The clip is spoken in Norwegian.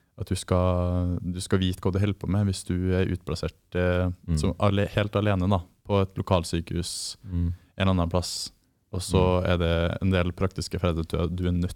At du skal, du skal vite hva du holder på med, hvis du er utplassert mm. som alle, helt alene da, på et lokalsykehus mm. en eller annen plass. Og så er det en del praktiske ferdigheter du er